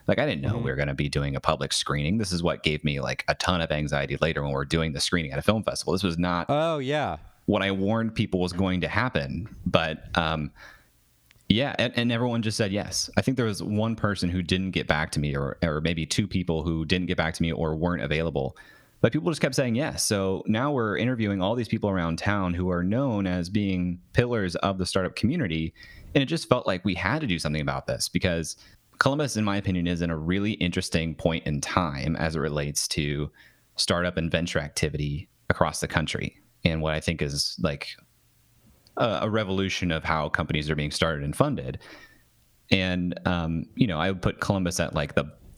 Like, I didn't know we were going to be doing a public screening. This is what gave me like a ton of anxiety later when we we're doing the screening at a film festival. This was not. Oh, yeah, what I warned people was going to happen. But. Um, yeah, and, and everyone just said yes, I think there was one person who didn't get back to me or or maybe two people who didn't get back to me or weren't available. But people just kept saying yes. So now we're interviewing all these people around town who are known as being pillars of the startup community. And it just felt like we had to do something about this because Columbus, in my opinion, is in a really interesting point in time as it relates to startup and venture activity across the country. And what I think is like a, a revolution of how companies are being started and funded. And, um, you know, I would put Columbus at like the